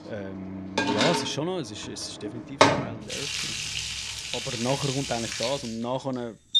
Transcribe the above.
Mhm. Ähm, ja, es ist schon noch. Es ist, es ist definitiv das Trial and Ericsson. Aber nachher kommt eigentlich das und nachher